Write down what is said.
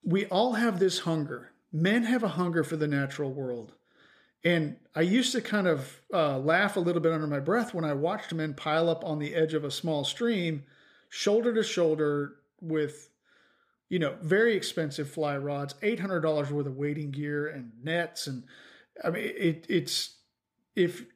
we all have this hunger men have a hunger for the natural world and i used to kind of uh, laugh a little bit under my breath when i watched men pile up on the edge of a small stream shoulder to shoulder with you know very expensive fly rods $800 worth of wading gear and nets and i mean it, it's if